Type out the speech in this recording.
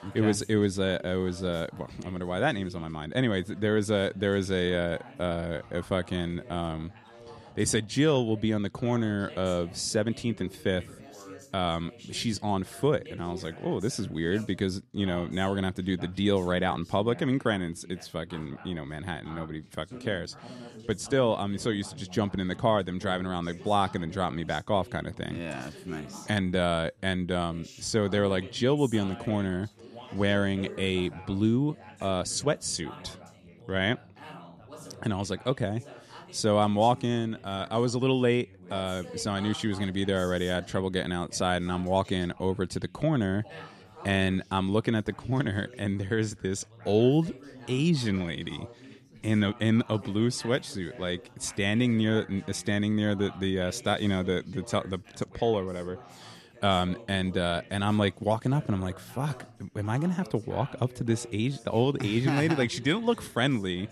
It was, it was, a, it was, a, well, I wonder why that name is on my mind. Anyways, there was a, there was a, uh, uh, a fucking, um, they said Jill will be on the corner of 17th and 5th. Um, she's on foot, and I was like, "Oh, this is weird," because you know now we're gonna have to do the deal right out in public. I mean, granted, it's, it's fucking you know Manhattan; nobody fucking cares. But still, I'm so used to just jumping in the car, them driving around the block, and then dropping me back off, kind of thing. Yeah, that's nice. And uh, and um, so they were like, "Jill will be on the corner wearing a blue uh sweatsuit, right?" And I was like, okay, so I'm walking. Uh, I was a little late, uh, so I knew she was going to be there already. I had trouble getting outside, and I'm walking over to the corner, and I'm looking at the corner, and there's this old Asian lady in the in a blue sweatsuit, like standing near standing near the the uh, st- you know the the, t- the t- pole or whatever. Um, and uh, and i'm like walking up and i'm like fuck am i gonna have to walk up to this age the old asian lady like she didn't look friendly